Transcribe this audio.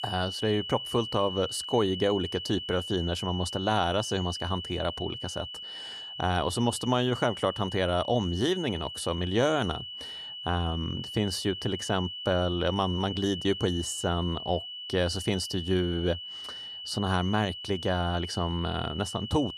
så det är ju proppfullt av skojiga olika typer av finer som man måste lära sig hur man ska hantera på olika sätt. Och så måste man ju självklart hantera omgivningen också, miljöerna. Det finns ju till exempel, man, man glider ju på isen och så finns det ju sådana här märkliga liksom, nästan